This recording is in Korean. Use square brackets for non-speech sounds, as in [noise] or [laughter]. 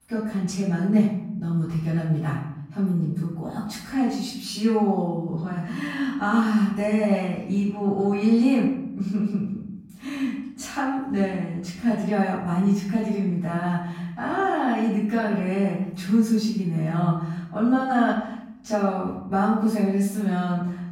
제 막내. 너무 대견합니다. 현미님도 꼭 축하해 주십시오. 아, 네. 2951님. [laughs] 참 네, 축하드려요. 많이 축하드립니다. 아, 이 늦가을에 좋은 소식이네요. 얼마나 저 마음 고생을 했으면